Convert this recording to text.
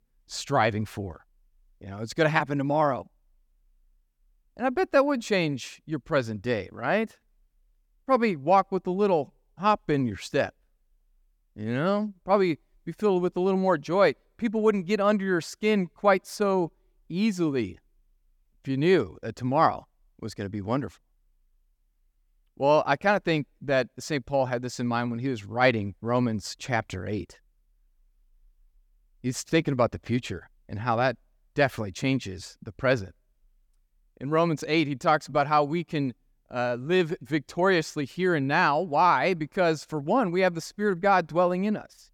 striving for you know it's going to happen tomorrow and I bet that would change your present day, right? Probably walk with a little hop in your step, you know? Probably be filled with a little more joy. People wouldn't get under your skin quite so easily if you knew that tomorrow was going to be wonderful. Well, I kind of think that St. Paul had this in mind when he was writing Romans chapter 8. He's thinking about the future and how that definitely changes the present. In Romans 8, he talks about how we can uh, live victoriously here and now. Why? Because, for one, we have the Spirit of God dwelling in us.